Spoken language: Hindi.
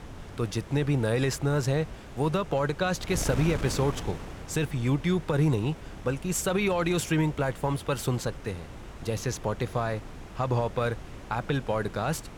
तो जितने भी नए लिसनर्स हैं वो द पॉडकास्ट के सभी एपिसोड्स को सिर्फ यूट्यूब पर ही नहीं बल्कि सभी ऑडियो स्ट्रीमिंग प्लेटफॉर्म्स पर सुन सकते हैं जैसे Spotify hub hopper Apple podcast